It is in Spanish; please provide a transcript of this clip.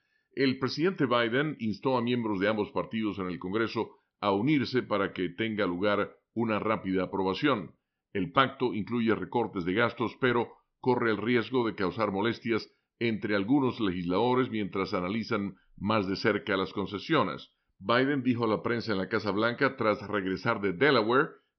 El presidente Biden instó a miembros de ambos partidos en el Congreso a unirse para que tenga lugar una rápida aprobación. El pacto incluye recortes de gastos, pero corre el riesgo de causar molestias entre algunos legisladores mientras analizan más de cerca las concesiones. Biden dijo a la prensa en la Casa Blanca, tras regresar de Delaware,